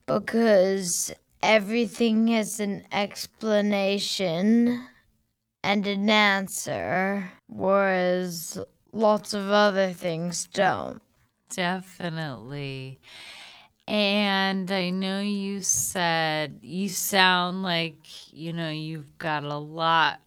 because everything has an explanation and an answer, whereas lots of other things don't definitely and i know you said you sound like you know you've got a lot